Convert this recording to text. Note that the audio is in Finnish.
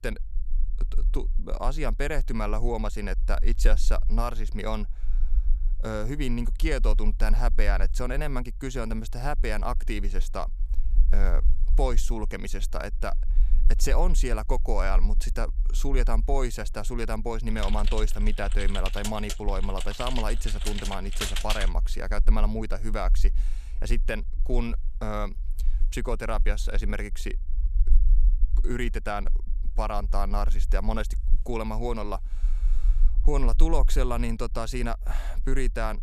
tu, asian perehtymällä huomasin, että itse asiassa narsismi on ö, hyvin niin kietoutunut tämän häpeään, että se on enemmänkin kyse on tämmöistä häpeän aktiivisesta ö, poissulkemisesta, että että se on siellä koko ajan, mutta sitä suljetaan pois ja sitä suljetaan pois nimenomaan toista mitätöimällä tai manipuloimalla tai saamalla itsensä tuntemaan itsensä paremmaksi ja käyttämällä muita hyväksi. Ja sitten kun ö, psykoterapiassa esimerkiksi yritetään parantaa narsistia ja monesti kuulemma huonolla, huonolla tuloksella, niin tota, siinä pyritään